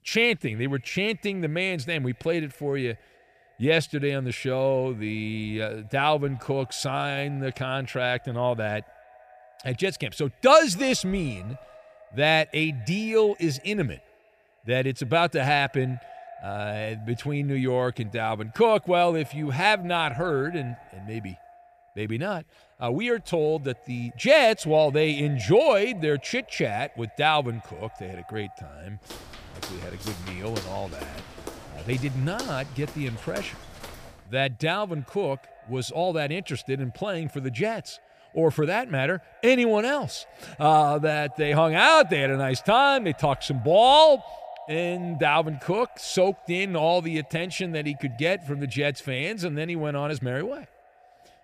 chanting. They were chanting the man's name. We played it for you yesterday on the show. The uh, Dalvin Cook signed the contract and all that at Jets Camp. So, does this mean that a deal is intimate? That it's about to happen uh, between New York and Dalvin Cook. Well, if you have not heard, and and maybe, maybe not, uh, we are told that the Jets, while they enjoyed their chit chat with Dalvin Cook, they had a great time, likely had a good meal and all that. Uh, they did not get the impression that Dalvin Cook was all that interested in playing for the Jets or, for that matter, anyone else. Uh, that they hung out, they had a nice time, they talked some ball. And Dalvin Cook soaked in all the attention that he could get from the Jets fans, and then he went on his merry way.